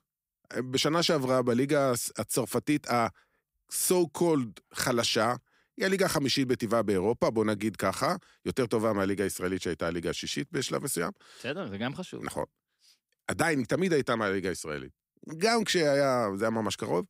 בשנה שעברה, בליגה הצרפתית ה-so called חלשה, היא הליגה החמישית בטבעה באירופה, בוא נגיד ככה, יותר טובה מהליגה הישראלית שהייתה הליגה השישית בשלב מסוים. בסדר, זה גם חשוב. נכון. עדיין, היא תמיד הייתה מהליגה הישראלית. גם כשהיה, זה היה ממש קרוב.